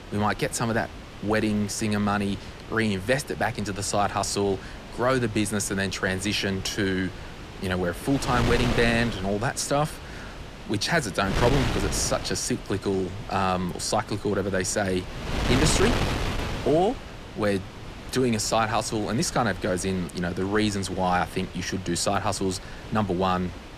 We might get some of that wedding singer money, reinvest it back into the side hustle, grow the business, and then transition to, you know, we're a full-time wedding band and all that stuff. Which has its own problem because it's such a cyclical, um, or cyclical, whatever they say, industry. Or we're doing a side hustle, and this kind of goes in. You know the reasons why I think you should do side hustles. Number one,